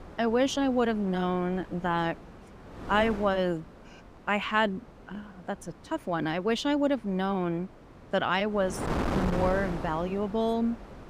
I wish I would have known that I was I had uh, that's a tough one. I wish I would have known that I was more valuable